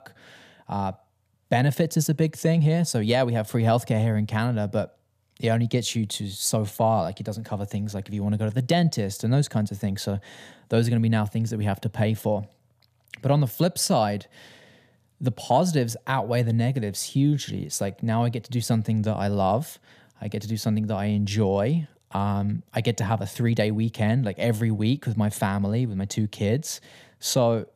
Uh, benefits is a big thing here. So yeah, we have free healthcare here in Canada, but it only gets you to so far. Like it doesn't cover things like if you want to go to the dentist and those kinds of things. So those are going to be now things that we have to pay for. But on the flip side, the positives outweigh the negatives hugely. It's like now I get to do something that I love. I get to do something that I enjoy. Um, I get to have a three-day weekend, like every week, with my family, with my two kids. So